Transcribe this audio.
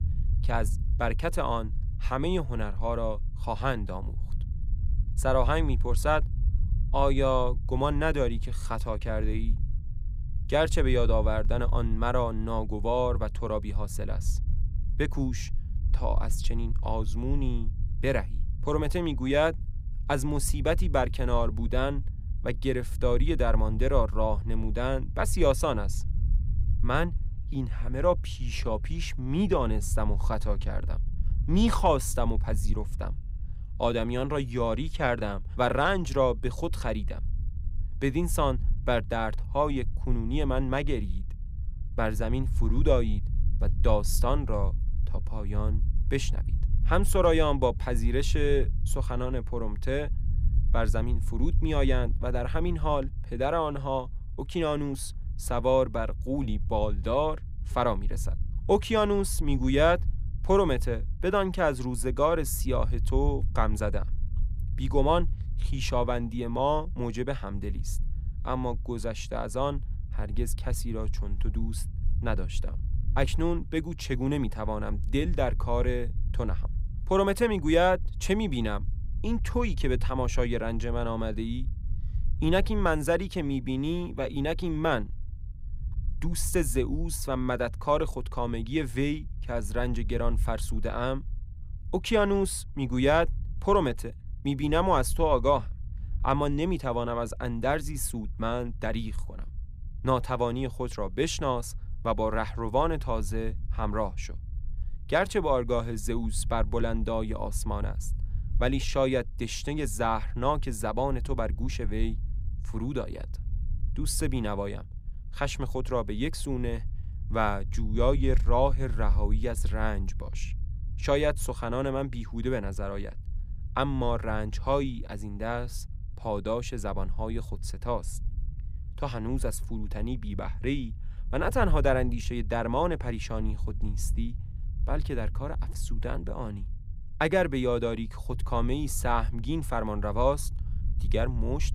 که از برکت آن همه هنرها را خواهند آموخت. سراهنگ میپرسد آیا گمان نداری که خطا کرده ای؟ گرچه به یاد آوردن آن مرا ناگوار و ترابی حاصل است. بکوش تا از چنین آزمونی برهی. پرومته میگوید از مصیبتی برکنار بودن و گرفتاری درمانده را راه نمودن بسی آسان است. من این همه را پیشا پیش میدانستم و خطا کردم میخواستم و پذیرفتم آدمیان را یاری کردم و رنج را به خود خریدم بدین سان بر دردهای کنونی من مگرید بر زمین فرود آیید و داستان را تا پایان بشنوید هم سرایان با پذیرش سخنان پرومته بر زمین فرود می آیند و در همین حال پدر آنها اوکینانوس سوار بر قولی بالدار فرا می رسد. اوکیانوس می گوید پرومته بدان که از روزگار سیاه تو غم زدم. بیگمان خیشاوندی ما موجب همدلی است. اما گذشته از آن هرگز کسی را چون تو دوست نداشتم. اکنون بگو چگونه می توانم دل در کار تو نهم. پرومته می گوید چه می بینم؟ این تویی که به تماشای رنج من آمده ای؟ اینک این منظری که میبینی و اینکی این من دوست زئوس و مددکار خودکامگی وی که از رنج گران فرسوده ام اوکیانوس میگوید پرومته میبینم و از تو آگاه هم. اما نمیتوانم از اندرزی سودمند دریغ کنم ناتوانی خود را بشناس و با رهروان تازه همراه شو گرچه بارگاه با زئوس بر بلندای آسمان است ولی شاید دشنه زهرناک زبان تو بر گوش وی فرود آید دوست بینوایم خشم خود را به یک سونه و جویای راه رهایی از رنج باش. شاید سخنان من بیهوده به نظر آید. اما رنجهایی از این دست پاداش زبانهای خودستاست. تا هنوز از فروتنی بیبهری و نه تنها در اندیشه درمان پریشانی خود نیستی بلکه در کار افسودن به آنی. اگر به یاداری که خودکامهی سهمگین فرمان رواست دیگر